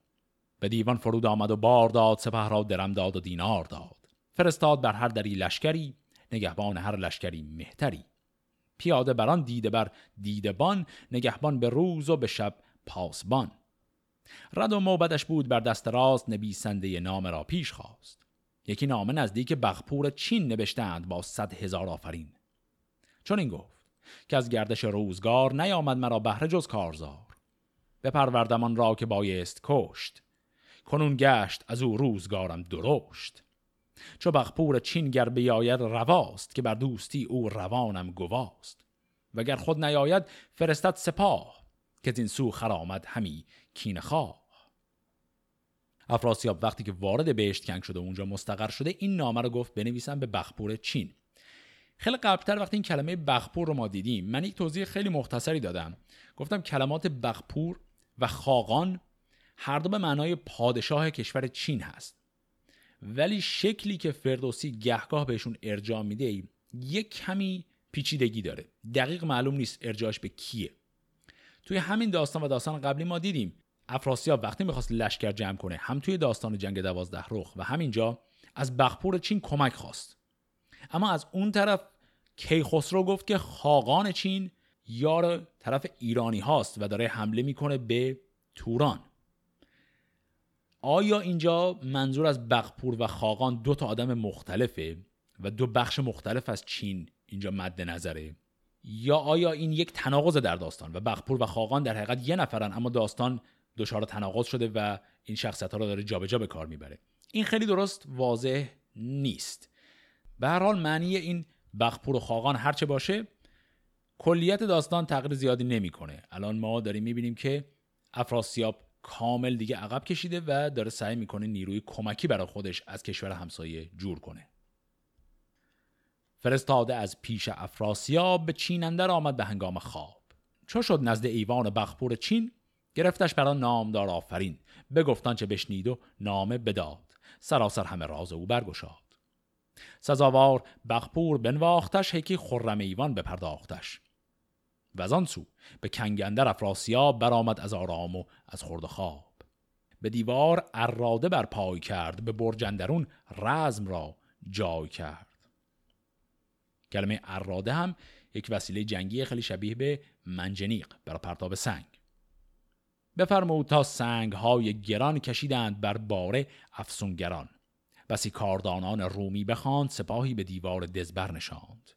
به دیوان فرود آمد و بار داد سپه را درم داد و دینار داد فرستاد بر هر دری لشکری نگهبان هر لشکری مهتری پیاده بران دیده بر دیده بان نگهبان به روز و به شب پاسبان رد و موبدش بود بر دست راست نبیسنده ی نام را پیش خواست یکی نامه نزدیک بغپور چین نبشتند با صد هزار آفرین چون این گفت که از گردش روزگار نیامد مرا بهره جز کارزار به پروردمان را که بایست کشت کنون گشت از او روزگارم درشت چو بخپور چین گر بیاید رواست که بر دوستی او روانم گواست وگر خود نیاید فرستد سپاه که زین سو خرامد همی کینه خواه افراسیاب وقتی که وارد بهشت کنگ شده و اونجا مستقر شده این نامه رو گفت بنویسم به بخپور چین خیلی قبلتر وقتی این کلمه بخپور رو ما دیدیم من یک توضیح خیلی مختصری دادم گفتم کلمات بخپور و خاقان هر دو به معنای پادشاه کشور چین هست ولی شکلی که فردوسی گهگاه بهشون ارجاع میده یه کمی پیچیدگی داره دقیق معلوم نیست ارجاعش به کیه توی همین داستان و داستان قبلی ما دیدیم افراسیاب وقتی میخواست لشکر جمع کنه هم توی داستان جنگ دوازده رخ و همینجا از بخپور چین کمک خواست اما از اون طرف کیخسرو گفت که خاقان چین یار طرف ایرانی هاست و داره حمله میکنه به توران آیا اینجا منظور از بغپور و خاقان دو تا آدم مختلفه و دو بخش مختلف از چین اینجا مد نظره یا آیا این یک تناقض در داستان و بغپور و خاقان در حقیقت یه نفرن اما داستان دچار تناقض شده و این شخصیت ها رو داره جابجا به, کار میبره این خیلی درست واضح نیست به هر حال معنی این بغپور و خاقان هر چه باشه کلیت داستان تغییر زیادی نمیکنه الان ما داریم میبینیم که افراسیاب کامل دیگه عقب کشیده و داره سعی میکنه نیروی کمکی برای خودش از کشور همسایه جور کنه فرستاده از پیش افراسیا به چین آمد به هنگام خواب چو شد نزد ایوان بخپور چین گرفتش برا نامدار آفرین بگفتان چه بشنید و نامه بداد سراسر همه راز او برگشاد سزاوار بخپور بنواختش هیکی خرم ایوان بپرداختش و از آن سو به کنگندر افراسیا برآمد از آرام و از خورد خواب به دیوار اراده بر پای کرد به برجندرون رزم را جای کرد کلمه اراده هم یک وسیله جنگی خیلی شبیه به منجنیق بر پرتاب سنگ بفرمود تا سنگ های گران کشیدند بر باره افسونگران بسی کاردانان رومی بخاند سپاهی به دیوار دزبر نشاند